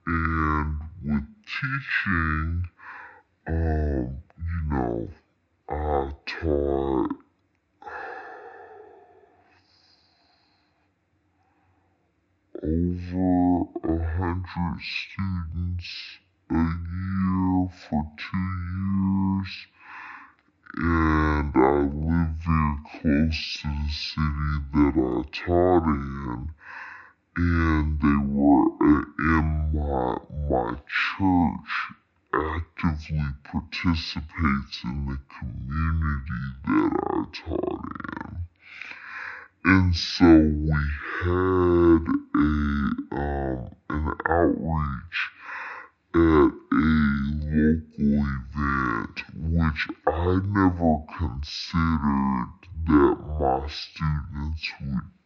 And with teaching, um, you know, I taught uh, over a hundred students a year for two years. And I live very close to the city that I taught in, and they were in my my church actively participates in the community that I taught in and so we had a um an outreach at a local event, which I never considered that my students would